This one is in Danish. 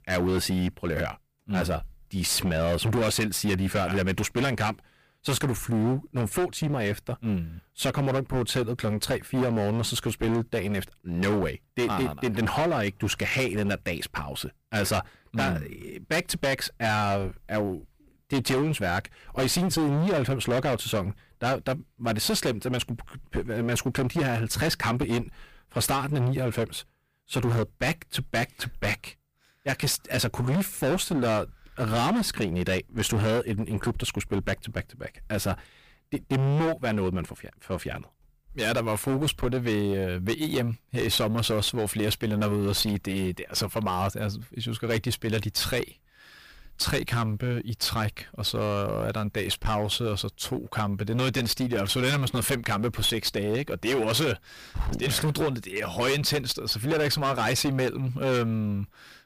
er ude og sige, prøv lige at høre, mm. altså, de er smadret, som du også selv siger lige før. Ja. med. du spiller en kamp, så skal du flyve nogle få timer efter, mm. så kommer du ind på hotellet kl. 3-4 om morgenen, og så skal du spille dagen efter. No way. Det, ah, det, nej, nej. Den holder ikke, du skal have den her dags pause. Altså, der, mm. Back-to-backs er, er jo, det er djævelens værk. Og i sin tid, i 99. lockout-sæson, der, der var det så slemt, at man skulle, man skulle klemme de her 50 kampe ind, fra starten af 99, så du havde back to back to back. Jeg kan, altså, kunne du lige forestille dig i dag, hvis du havde en, en klub, der skulle spille back to back to back? Altså, det, det, må være noget, man får fjernet. fjernet. Ja, der var fokus på det ved, øh, ved EM her i sommer, så også, hvor flere spillere var ude og sige, det, det, er så for meget. Altså, hvis du skal rigtig spille de tre tre kampe i træk, og så er der en dags pause, og så to kampe. Det er noget i den stil, jeg har. Så det er med sådan noget fem kampe på seks dage, ikke? Og det er jo også oh, altså det er en man. slutrunde, det er højintensivt og selvfølgelig er der ikke så meget rejse imellem, øhm,